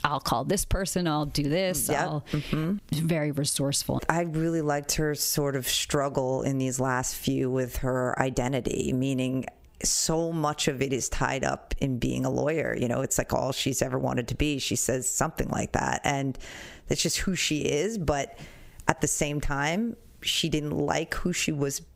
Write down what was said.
I'll call this person, I'll do this. Yep. I'll. Mm-hmm. Very resourceful. I really liked her sort of struggle in these last few with her identity, meaning, so much of it is tied up in being a lawyer you know it's like all she's ever wanted to be she says something like that and it's just who she is but at the same time she didn't like who she was